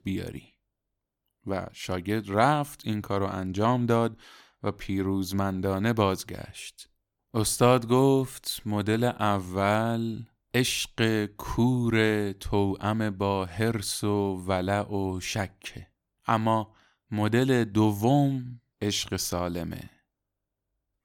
بیاری و شاگرد رفت این کار رو انجام داد و پیروزمندانه بازگشت استاد گفت مدل اول عشق کور توعم با هرس و ولع و شکه اما مدل دوم عشق سالمه